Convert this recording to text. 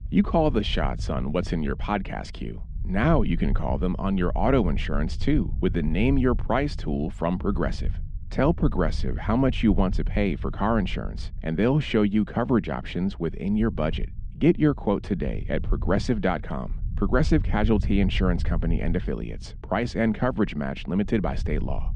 You call the shots on what's in your podcast queue. Now you can call them on your auto insurance too with the Name Your Price tool from Progressive. Tell Progressive how much you want to pay for car insurance and they'll show you coverage options within your budget. Get your quote today at Progressive.com Progressive Casualty Insurance Company and Affiliates. Price and coverage match limited by state law.